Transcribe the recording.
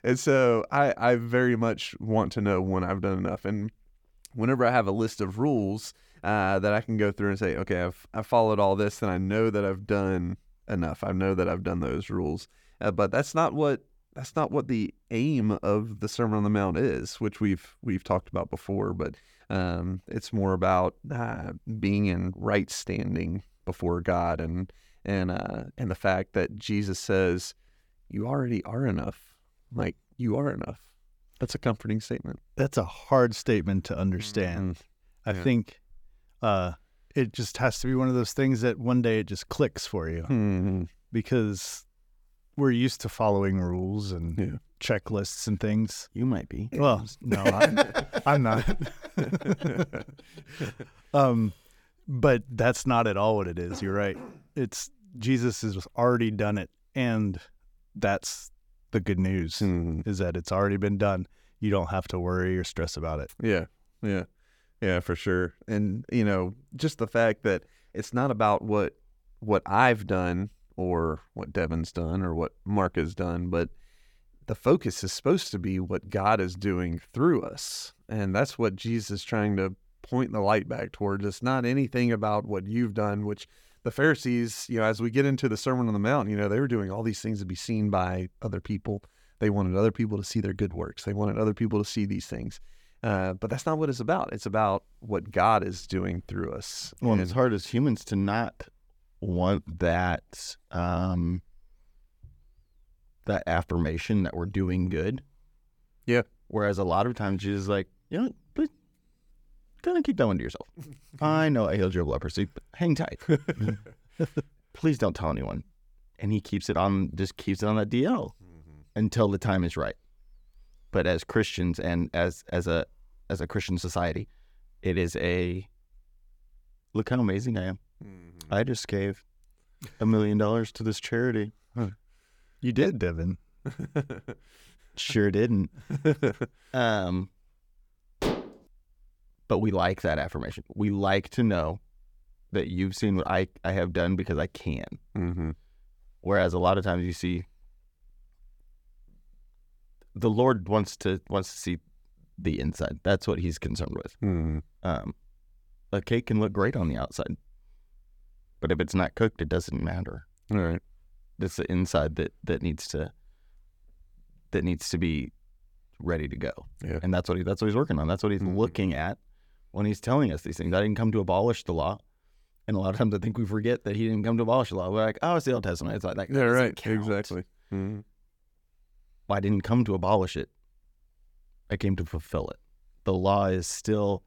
and so I, I, very much want to know when I've done enough, and whenever I have a list of rules uh, that I can go through and say, "Okay, I've I followed all this, and I know that I've done enough. I know that I've done those rules." Uh, but that's not what that's not what the aim of the Sermon on the Mount is, which we've we've talked about before. But um, it's more about uh, being in right standing before God, and and uh, and the fact that Jesus says. You already are enough. Like, you are enough. That's a comforting statement. That's a hard statement to understand. Mm-hmm. I yeah. think uh, it just has to be one of those things that one day it just clicks for you mm-hmm. because we're used to following rules and yeah. checklists and things. You might be. Well, no, I, I'm not. um, but that's not at all what it is. You're right. It's Jesus has already done it. And that's the good news. Mm-hmm. Is that it's already been done. You don't have to worry or stress about it. Yeah, yeah, yeah, for sure. And you know, just the fact that it's not about what what I've done or what Devin's done or what Mark has done, but the focus is supposed to be what God is doing through us, and that's what Jesus is trying to point the light back towards. It's not anything about what you've done, which. The Pharisees, you know, as we get into the Sermon on the Mount, you know, they were doing all these things to be seen by other people. They wanted other people to see their good works. They wanted other people to see these things, uh, but that's not what it's about. It's about what God is doing through us. Well, and, it's hard as humans to not want that, um, that affirmation that we're doing good. Yeah. Whereas a lot of times Jesus is like, you know, but. Don't keep that one to yourself. I know I healed your leprosy, but Hang tight. Please don't tell anyone. And he keeps it on, just keeps it on that DL mm-hmm. until the time is right. But as Christians, and as as a as a Christian society, it is a look how amazing I am. Mm-hmm. I just gave a million dollars to this charity. Huh. You did, Devin. sure didn't. um but we like that affirmation. We like to know that you've seen what I, I have done because I can. Mm-hmm. Whereas a lot of times you see the Lord wants to wants to see the inside. That's what he's concerned with. Mm-hmm. Um, a cake can look great on the outside. But if it's not cooked, it doesn't matter. All right. It's the inside that that needs to that needs to be ready to go. Yeah. And that's what he that's what he's working on. That's what he's mm-hmm. looking at. When he's telling us these things, I didn't come to abolish the law. And a lot of times, I think we forget that he didn't come to abolish the law. We're like, "Oh, it's the Old Testament." It's like, "That yeah, right count. Exactly. Mm-hmm. I didn't come to abolish it. I came to fulfill it. The law is still